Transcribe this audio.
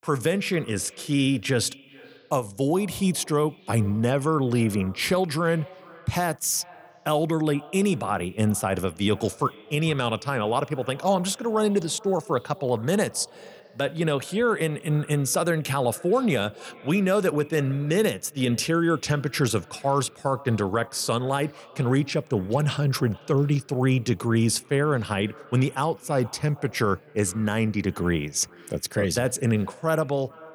prevention is key. Just avoid heat stroke by never leaving children, pets, Elderly, anybody inside of a vehicle for any amount of time. A lot of people think, "Oh, I'm just going to run into the store for a couple of minutes." But you know, here in, in in Southern California, we know that within minutes, the interior temperatures of cars parked in direct sunlight can reach up to 133 degrees Fahrenheit when the outside temperature is 90 degrees. That's crazy. So that's an incredible